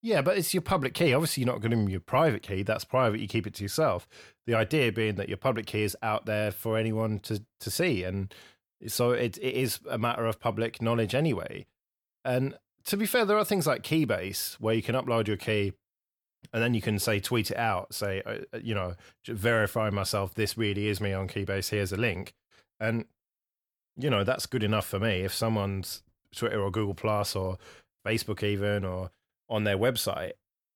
Yeah, but it's your public key. Obviously, you're not going giving be your private key. That's private. You keep it to yourself. The idea being that your public key is out there for anyone to, to see. And so it, it is a matter of public knowledge anyway. And to be fair, there are things like Keybase where you can upload your key and then you can, say, tweet it out, say, you know, verify myself this really is me on Keybase, here's a link. And you know that's good enough for me. If someone's Twitter or Google Plus or Facebook, even or on their website,